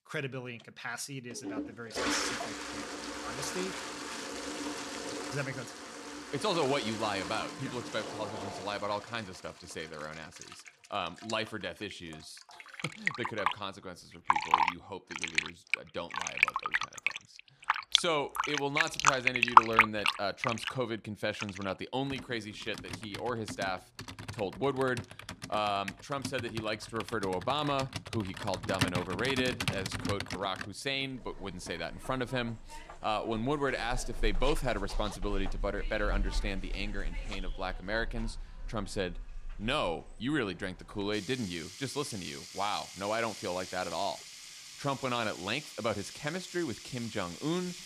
credibility and capacity it is about the very specific bit of honesty does that make sense it's also what you lie about. People yeah. expect politicians to lie about all kinds of stuff to save their own asses. Um, life or death issues that could have consequences for people. You hope that your leaders don't lie about those kind of things. So it will not surprise any of you to learn that uh, Trump's COVID confessions were not the only crazy shit that he or his staff told Woodward. Um, Trump said that he likes to refer to Obama, who he called dumb and overrated, as, quote, Barack Hussein, but wouldn't say that in front of him. Uh, when Woodward asked if they both had a responsibility to better, better understand the anger and pain of Black Americans, Trump said, No, you really drank the Kool Aid, didn't you? Just listen to you. Wow. No, I don't feel like that at all. Trump went on at length about his chemistry with Kim Jong un,